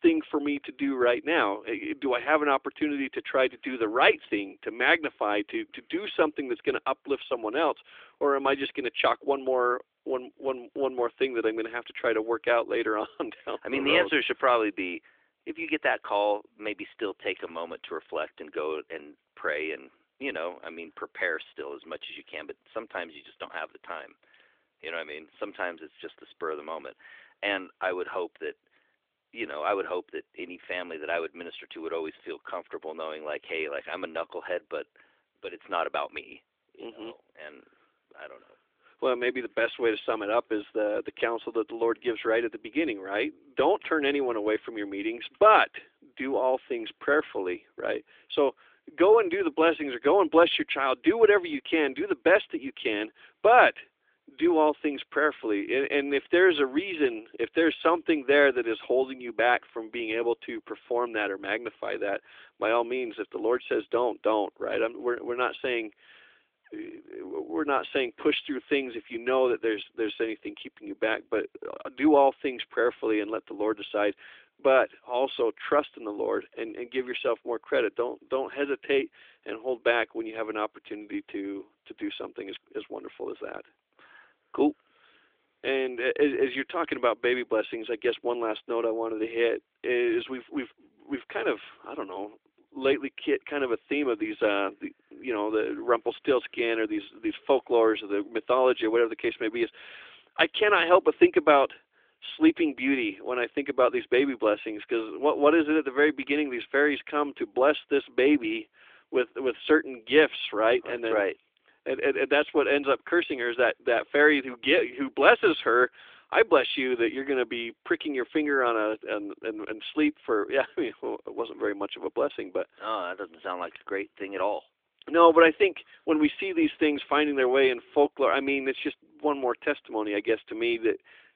for me to do right now do i have an opportunity to try to do the right thing to magnify to to do something that's going to uplift someone else or am i just going to chalk one more one one one more thing that i'm going to have to try to work out later on down i mean the, road? the answer should probably be if you get that call, maybe still take a moment to reflect and go and pray and, you know, I mean, prepare still as much as you can. But sometimes you just don't have the time. You know what I mean? Sometimes it's just the spur of the moment. And I would hope that, you know, I would hope that any family that I would minister to would always feel comfortable knowing, like, hey, like I'm a knucklehead, but, but it's not about me. You mm-hmm. know? And I don't know. Well, maybe the best way to sum it up is the the counsel that the Lord gives right at the beginning, right? Don't turn anyone away from your meetings, but do all things prayerfully, right? So go and do the blessings, or go and bless your child. Do whatever you can. Do the best that you can, but do all things prayerfully. And, and if there's a reason, if there's something there that is holding you back from being able to perform that or magnify that, by all means, if the Lord says, don't, don't, right? I'm, we're we're not saying we're not saying push through things if you know that there's there's anything keeping you back but do all things prayerfully and let the lord decide but also trust in the lord and and give yourself more credit don't don't hesitate and hold back when you have an opportunity to to do something as, as wonderful as that cool and as, as you're talking about baby blessings i guess one last note i wanted to hit is we've we've we've kind of i don't know lately kind of a theme of these uh, the, you know the rumpelstiltskin or these these folklores or the mythology or whatever the case may be is i cannot help but think about sleeping beauty when i think about these baby blessings because what, what is it at the very beginning these fairies come to bless this baby with, with certain gifts right oh, that's and then right and, and, and that's what ends up cursing her is that, that fairy who get, who blesses her i bless you that you're going to be pricking your finger on a and and, and sleep for yeah i mean well, it wasn't very much of a blessing but oh that doesn't sound like a great thing at all no but i think when we see these things finding their way in folklore i mean it's just one more testimony i guess to me that it,